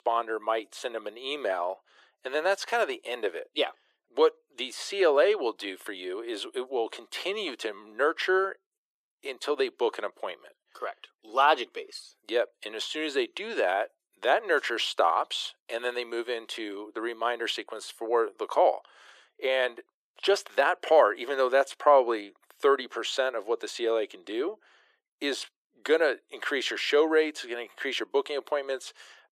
might send them an email. And then that's kind of the end of it. Yeah. What the CLA will do for you is it will continue to nurture until they book an appointment. Correct. Logic based. Yep. And as soon as they do that, that nurture stops and then they move into the reminder sequence for the call. And just that part, even though that's probably 30% of what the CLA can do, is. Gonna increase your show rates. Gonna increase your booking appointments.